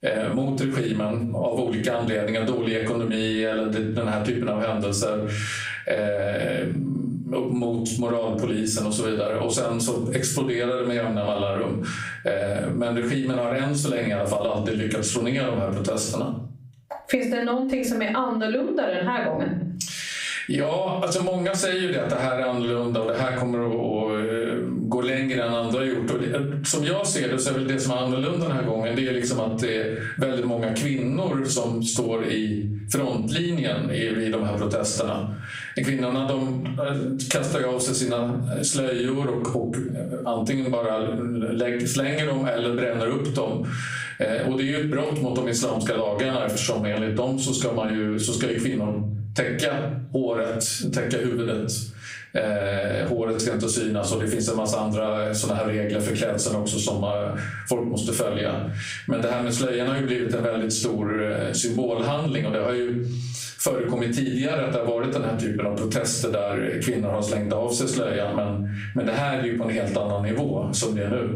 eh, mot regimen av olika anledningar, dålig ekonomi eller det, den här typen av händelser. Eh, mot moralpolisen och så vidare och sen exploderar det med jämna mellanrum. Eh, men regimen har än så länge i alla fall alltid lyckats slå ner de här protesterna. Finns det någonting som är annorlunda den här gången? Ja, alltså många säger ju det att det här är annorlunda och det här kommer att gå längre än andra har gjort. Det, som jag ser det så är väl det som är annorlunda den här gången det är liksom att det är väldigt många kvinnor som står i frontlinjen i, vid de här protesterna. Kvinnorna de kastar ju av sig sina slöjor och, och antingen bara lägg, slänger dem eller bränner upp dem. Eh, och Det är ju ett brott mot de islamska lagarna eftersom enligt dem så ska, man ju, så ska ju kvinnor täcka håret, täcka huvudet. Eh, håret ska inte synas och det finns en massa andra sådana här regler för klädseln också som eh, folk måste följa. Men det här med slöjan har ju blivit en väldigt stor eh, symbolhandling och det har ju förekommit tidigare att det har varit den här typen av protester där kvinnor har slängt av sig slöjan. Men, men det här är ju på en helt annan nivå som det är nu.